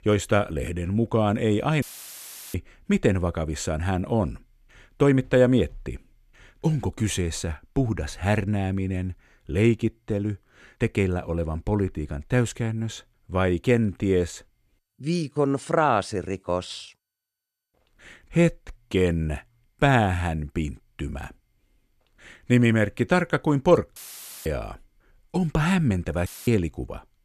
joista lehden mukaan ei aina miten vakavissaan hän on. Toimittaja mietti, onko kyseessä puhdas härnääminen, leikittely, tekeillä olevan politiikan täyskäännös vai kenties... Viikon fraasirikos. Hetken päähän pintymä nimimerkki tarkka kuin porkka, toteaa. Onpa hämmentävä kielikuva.